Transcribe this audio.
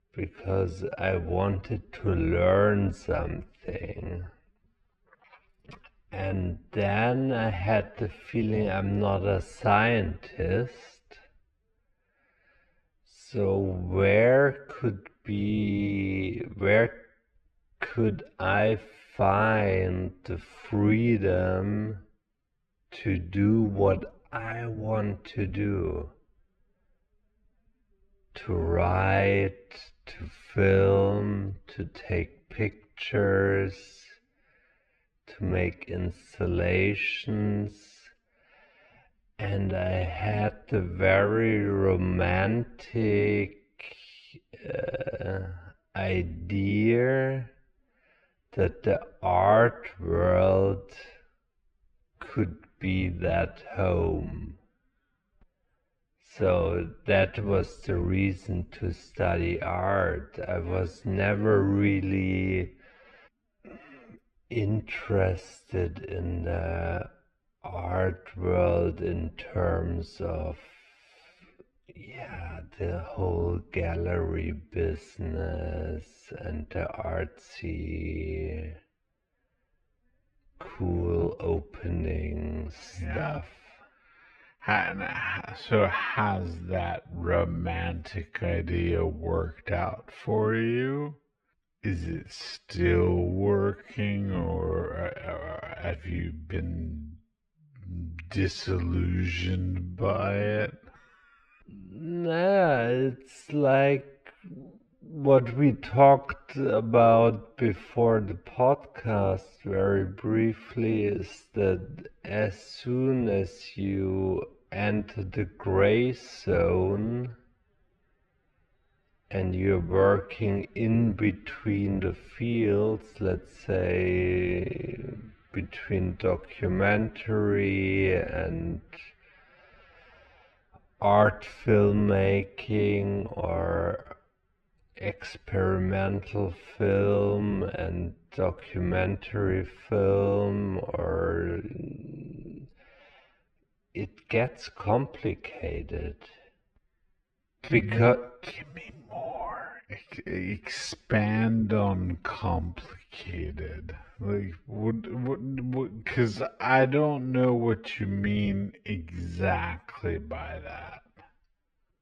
because I wanted to learn something, and then I had the feeling I'm not a scientist, so where could be where could I find the freedom to do what I want to do, to write, to film, to take pictures, to make installations, and I had the very romantic uh, idea that the art world could be that home so that was the reason to study art i was never really interested in the art world in terms of yeah the whole gallery business and the artsy cool opening stuff yeah. so has that romantic idea worked out for you is it still working or have you been disillusioned by it yeah, it's like what we talked about before the podcast very briefly is that as soon as you enter the gray zone and you're working in between the fields, let's say between documentary and art filmmaking or experimental film and documentary film, or it gets complicated. Give because you, Give me more. G- expand on complicated. like Because what, what, what, I don't know what you mean exactly by that